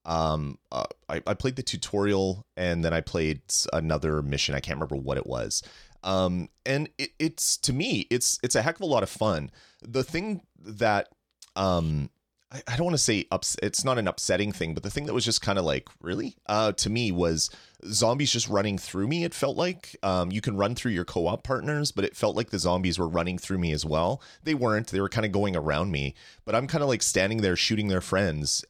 Um, uh, I I played the tutorial and then I played another mission. I can't remember what it was. Um, and it, it's to me, it's it's a heck of a lot of fun. The thing that, um i don't want to say ups, it's not an upsetting thing but the thing that was just kind of like really uh, to me was zombies just running through me it felt like um, you can run through your co-op partners but it felt like the zombies were running through me as well they weren't they were kind of going around me but i'm kind of like standing there shooting their friends